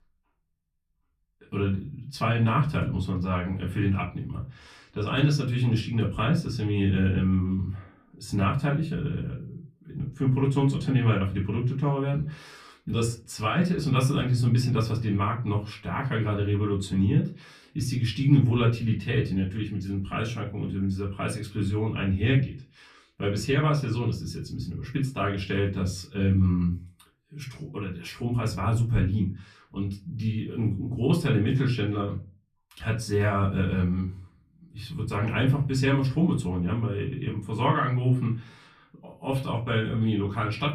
oder zwei Nachteile, muss man sagen, für den Abnehmer. Das eine ist natürlich ein gestiegener Preis. Ist das ist nachteilig für Produktionsunternehmer, Produktionsunternehmer, weil einfach die Produkte teurer werden. Und das Zweite ist, und das ist eigentlich so ein bisschen das, was den Markt noch stärker gerade revolutioniert, ist die gestiegene Volatilität, die natürlich mit diesen Preisschwankungen und mit dieser Preisexplosion einhergeht. Weil bisher war es ja so, und das ist jetzt ein bisschen überspitzt dargestellt, dass ähm, Stro- oder der Strompreis war super lean. Und die, ein Großteil der Mittelständler hat sehr, ähm, ich würde sagen, einfach bisher immer Strom bezogen. Die ja, haben bei ihrem Versorger angerufen oft auch bei irgendwie lokalen